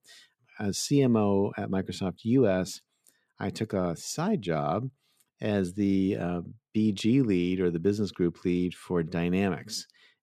As CMO at Microsoft US, I took a side job as the uh, BG lead or the business group lead for Dynamics